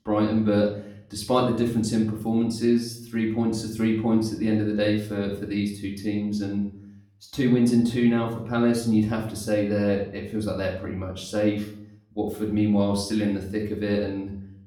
Brighton, but despite the difference in performances, 3 points to 3 points at the end of the day for for these two teams and it's two wins in two now for Palace and you'd have to say that it feels like they're pretty much safe. Watford meanwhile still in the thick of it and